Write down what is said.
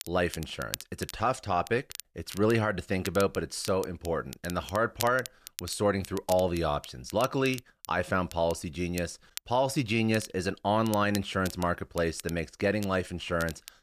life insurance. It's a tough topic, it's really hard to think about, but it's so important. And the hard part was sorting through all the options. Luckily, I found Policy Genius. Policy Genius is an online insurance marketplace that makes getting life insurance